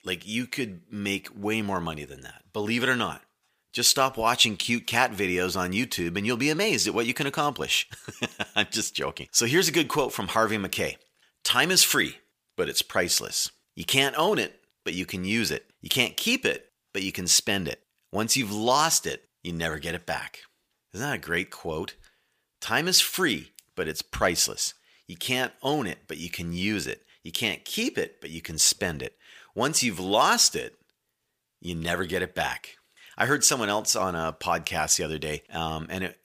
Like you could make way more money than that, believe it or not. Just stop watching cute cat videos on YouTube and you'll be amazed at what you can accomplish. I'm just joking. So here's a good quote from Harvey McKay Time is free, but it's priceless. You can't own it, but you can use it. You can't keep it, but you can spend it. Once you've lost it, you never get it back. Isn't that a great quote? Time is free, but it's priceless. You can't own it, but you can use it. You can't keep it, but you can spend it. Once you've lost it, you never get it back i heard someone else on a podcast the other day um, and, it,